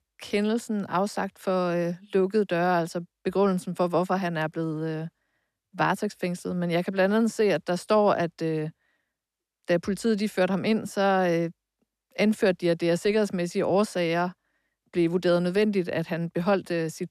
kendelsen afsagt for øh, lukket døre, altså begrundelsen for, hvorfor han er blevet øh, varetægtsfængslet. Men jeg kan blandt andet se, at der står, at øh, da politiet de førte ham ind, så øh, anførte de, at det er sikkerhedsmæssige årsager blev vurderet nødvendigt, at han beholdte øh, sit